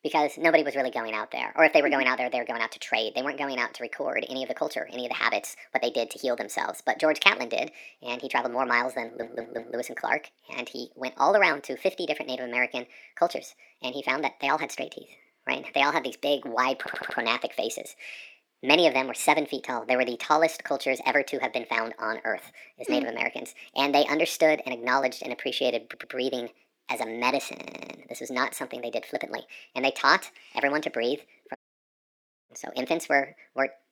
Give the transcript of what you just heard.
because nobody was really going out there. Or if they were going out there, they were going out to trade. They weren't going out to record any of the culture, any of the habits, what they did to heal themselves. But George Catlin did, and he traveled more miles than Lewis and Clark. And he went all around to 50 different Native American cultures, and he found that they all had straight teeth. Right. They all had these big, wide, pronathic faces. Many of them were seven feet tall. They were the tallest cultures ever to have been found on earth as mm-hmm. Native Americans. And they understood and acknowledged and appreciated breathing as a medicine. This was not something they did flippantly. And they taught everyone to breathe from So infants were were